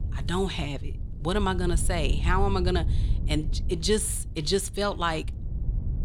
i don't have it what am i gonna say how am i gonna and it just it just felt like